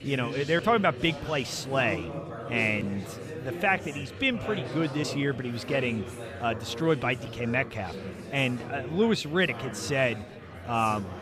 you know, they're talking about big play slay. And the fact that he's been pretty good this year, but he was getting uh, destroyed by DK Metcalf. And uh, Lewis Riddick had said, um,